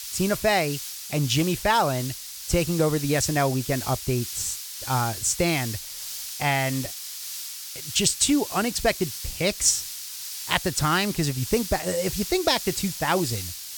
Tina Fey and Jimmy Fallon taking over the SNL weekend updates uh, stand and just two unexpected picks at the time because if you think back if you think back to 2000